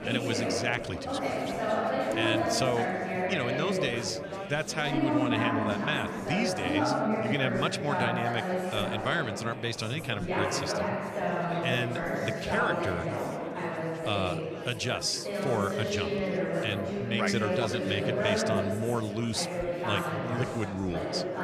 And it was exactly two squares. Yeah. And so, you know, in those days, that's how you would want to handle that math. These days, you can have much more dynamic uh, environments that aren't based on any kind of grid system. And the character uh, adjusts for a jump and makes right. it or doesn't make it based on more loose, like liquid rules.